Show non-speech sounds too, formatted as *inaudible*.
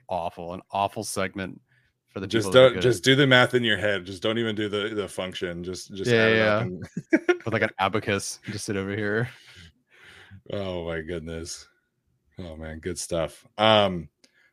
awful an awful segment for the just don't just do the math in your head just don't even do the the function just just yeah yeah and... *laughs* with like an abacus just sit over here oh my goodness oh man good stuff um